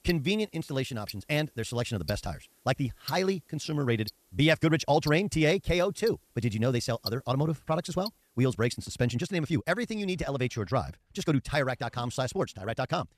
convenient installation options, and their selection of the best tires. Like the highly consumer-rated BF Goodrich All-Terrain TA-KO2. But did you know they sell other automotive products as well? Wheels, brakes, and suspension, just to name a few. Everything you need to elevate your drive. Just go to TireRack.com slash sports. TireRack.com.